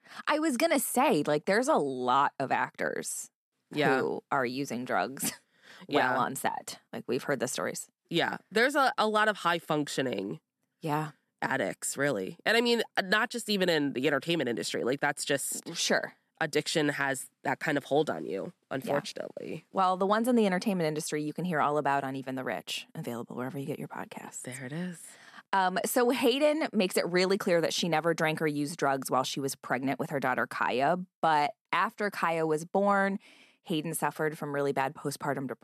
I was going to say, like, there's a lot of actors yeah. who are using drugs yeah. while on set. Like, we've heard the stories. Yeah, yeah. there's a, a lot of high functioning. Yeah, addicts, really. And I mean not just even in the entertainment industry. Like that's just sure. Addiction has that kind of hold on you, unfortunately. Yeah. Well, the ones in the entertainment industry, you can hear all about on even the rich, available wherever you get your podcasts. There it is. Um so Hayden makes it really clear that she never drank or used drugs while she was pregnant with her daughter Kaya, but after Kaya was born, Hayden suffered from really bad postpartum